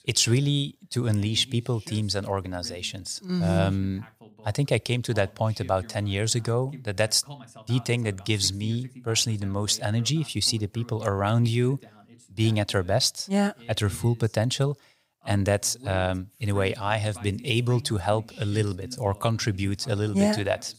it's really to unleash people, teams, and organizations. Mm-hmm. Um, I think I came to that point about ten years ago. That that's the thing that gives me personally the most energy, if you see the people around you being at their best, yeah. at their full potential, and that um, in a way I have been able to help a little bit or contribute a little yeah. bit to that,